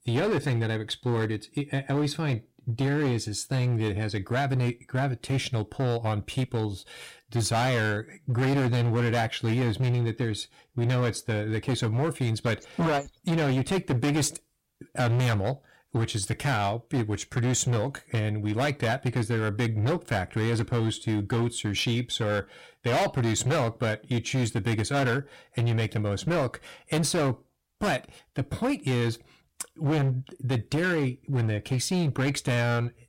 the other thing that I've explored, it's I always find dairy is this thing that has a gravitational pull on people's desire greater than what it actually is, meaning that there's, we know it's the the case of morphines, but right, you know, you take the biggest uh, mammal which is the cow, which produce milk. And we like that because they're a big milk factory as opposed to goats or sheeps, or they all produce milk, but you choose the biggest udder and you make the most milk. And so, but the point is when the dairy, when the casein breaks down